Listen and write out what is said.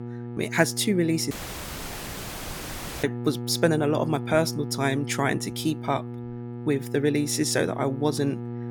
it has two releases i was spending a lot of my personal time trying to keep up with the releases so that i wasn't